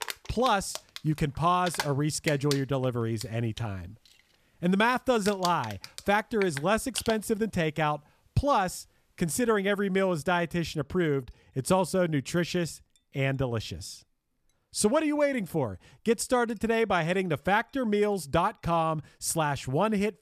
Plus, you can pause or reschedule your deliveries anytime and the math doesn't lie factor is less expensive than takeout plus considering every meal is dietitian approved it's also nutritious and delicious so what are you waiting for get started today by heading to factormeals.com slash one